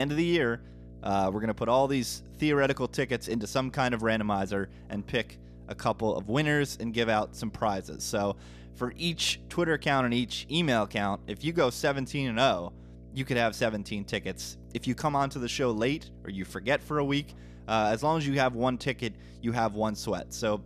end of the year uh, we're going to put all these theoretical tickets into some kind of randomizer and pick a couple of winners and give out some prizes. So, for each Twitter account and each email account, if you go 17 and 0, you could have 17 tickets. If you come onto the show late or you forget for a week, uh, as long as you have one ticket, you have one sweat. So,